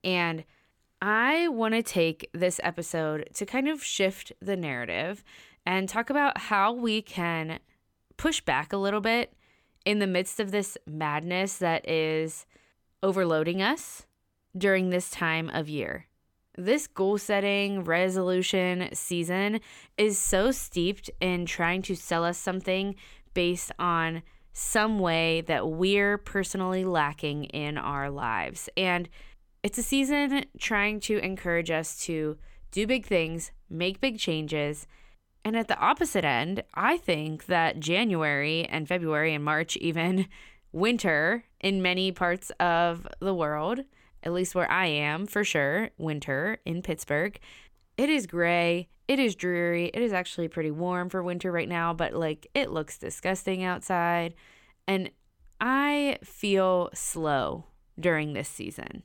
And I want to take this episode to kind of shift the narrative and talk about how we can push back a little bit in the midst of this madness that is overloading us during this time of year. This goal setting resolution season is so steeped in trying to sell us something. Based on some way that we're personally lacking in our lives. And it's a season trying to encourage us to do big things, make big changes. And at the opposite end, I think that January and February and March, even winter in many parts of the world, at least where I am for sure, winter in Pittsburgh. It is gray. It is dreary. It is actually pretty warm for winter right now, but like it looks disgusting outside. And I feel slow during this season.